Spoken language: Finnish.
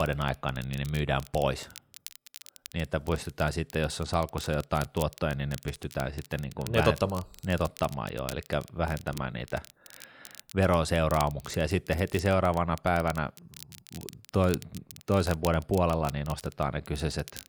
aikana, niin ne myydään pois. Niin, että poistetaan sitten, jos on salkussa jotain tuottoja, niin ne pystytään sitten. Niin ne netottamaan. Vähent- netottamaan, jo, eli vähentämään niitä veroseuraamuksia. Sitten heti seuraavana päivänä to- toisen vuoden puolella, niin ostetaan ne kyseiset